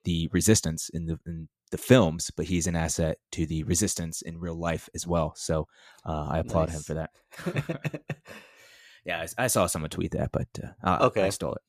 the resistance in the in the films, but he's an asset to the resistance in real life as well. So uh, I applaud nice. him for that. yeah I, I saw someone tweet that but uh, okay i stole it